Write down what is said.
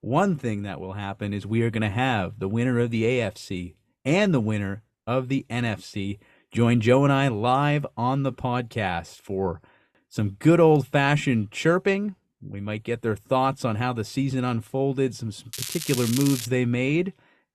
One thing that will happen is we are going to have the winner of the AFC. And the winner of the NFC. Join Joe and I live on the podcast for some good old-fashioned chirping. We might get their thoughts on how the season unfolded, some, some particular moves they made,